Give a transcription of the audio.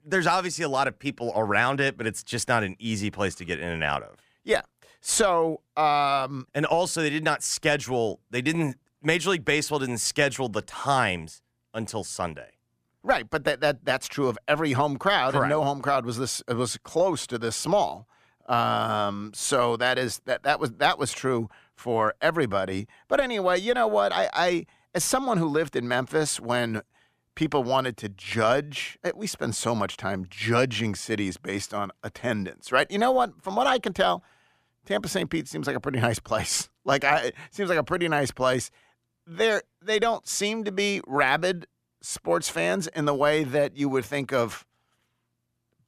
there's obviously a lot of people around it, but it's just not an easy place to get in and out of. Yeah. So um, and also, they did not schedule. They didn't. Major League Baseball didn't schedule the times until Sunday, right? But that, that that's true of every home crowd. Correct. And no home crowd was this. It was close to this small. Um, so that is that, that was that was true for everybody. But anyway, you know what? I, I as someone who lived in Memphis, when people wanted to judge, we spend so much time judging cities based on attendance, right? You know what? From what I can tell. Tampa St. Pete seems like a pretty nice place. Like I it seems like a pretty nice place. They're, they don't seem to be rabid sports fans in the way that you would think of